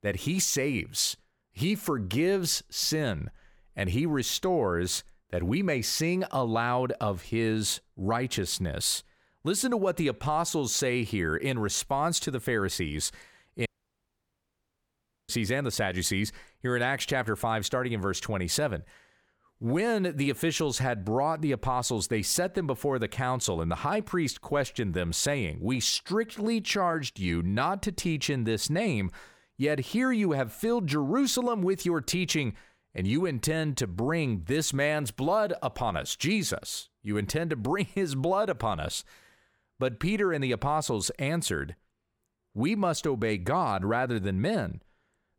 that he saves. He forgives sin and he restores that we may sing aloud of his righteousness. Listen to what the apostles say here in response to the Pharisees in Pharisees and the Sadducees, here in Acts chapter 5, starting in verse 27. When the officials had brought the apostles, they set them before the council, and the high priest questioned them, saying, We strictly charged you not to teach in this name. Yet here you have filled Jerusalem with your teaching, and you intend to bring this man's blood upon us, Jesus. You intend to bring his blood upon us. But Peter and the apostles answered, We must obey God rather than men.